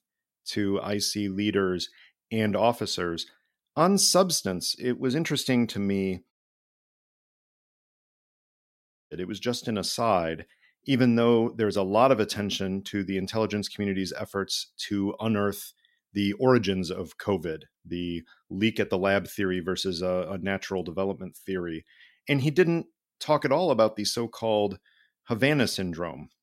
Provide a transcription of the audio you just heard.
to IC leaders and officers. On substance, it was interesting to me COVID. It was just an aside, even though there's a lot of attention to the intelligence community's efforts to unearth the origins of COVID, the leak at the lab theory versus a, a natural development theory. And he didn't talk at all about the so called Havana syndrome,